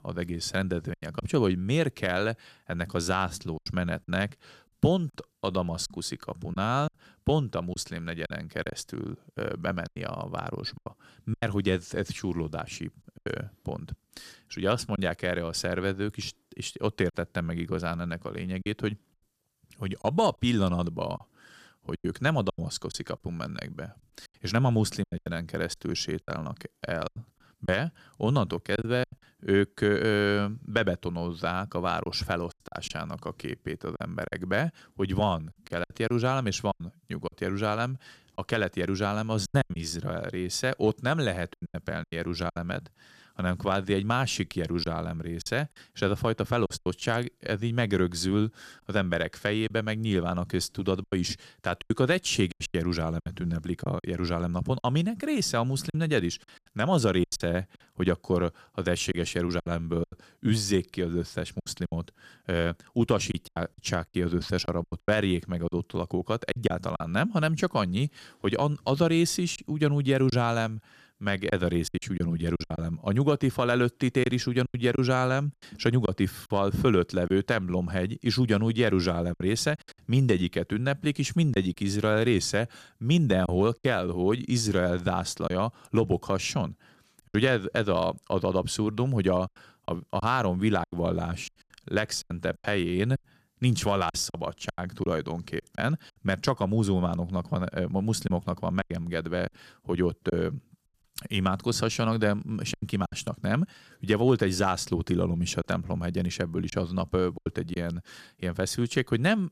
az egész rendezvényen kapcsolatban, hogy miért kell ennek a zászlós menetnek pont a damaszkuszi kapunál, pont a muszlim negyeden keresztül bemenni a városba. Mert hogy ez, ez surlódási pont. És ugye azt mondják erre a szervezők és, és ott értettem meg igazán ennek a lényegét, hogy, hogy abba a pillanatban, hogy ők nem a damaszkoszi kapun mennek be, és nem a muszlim negyeden keresztül sétálnak el, be, onnantól kezdve ők ö, bebetonozzák a város felosztásának a képét az emberekbe, hogy van Kelet-Jeruzsálem és van Nyugat-Jeruzsálem. A Kelet-Jeruzsálem az nem Izrael része, ott nem lehet ünnepelni Jeruzsálemet hanem kvázi egy másik Jeruzsálem része, és ez a fajta felosztottság, ez így megrögzül az emberek fejébe, meg nyilván a köztudatba is. Tehát ők az egységes Jeruzsálemet ünneplik a Jeruzsálem napon, aminek része a muszlim negyed is. Nem az a része, hogy akkor az egységes Jeruzsálemből üzzék ki az összes muszlimot, utasítsák ki az összes arabot, verjék meg az ott lakókat, egyáltalán nem, hanem csak annyi, hogy az a rész is ugyanúgy Jeruzsálem, meg ez a rész is ugyanúgy Jeruzsálem. A nyugati fal előtti tér is ugyanúgy Jeruzsálem, és a nyugati fal fölött levő templomhegy is ugyanúgy Jeruzsálem része, mindegyiket ünneplik, és mindegyik Izrael része mindenhol kell, hogy Izrael zászlaja loboghasson. És ugye ez, ez a, az abszurdum, hogy a, a, a három világvallás legszentebb helyén nincs vallásszabadság tulajdonképpen, mert csak a muzulmánoknak van, a muszlimoknak van megemgedve, hogy ott imádkozhassanak, de senki másnak nem. Ugye volt egy zászló tilalom is a Templomhegyen, és ebből is aznap volt egy ilyen, ilyen feszültség, hogy nem